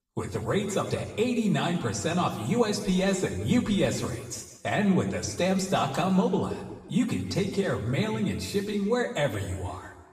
with rates up to 89% off USPS and UPS rates. And with the stamps.com mobile app, you can take care of mailing and shipping wherever you are.